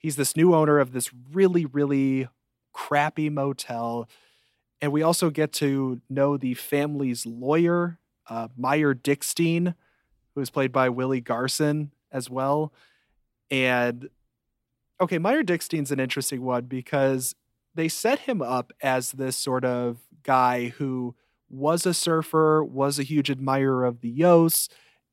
he's this new owner of this really really crappy motel. And we also get to know the family's lawyer, uh, Meyer Dickstein, who is played by Willie Garson as well. And okay, meyer-dickstein's an interesting one because they set him up as this sort of guy who was a surfer, was a huge admirer of the yos,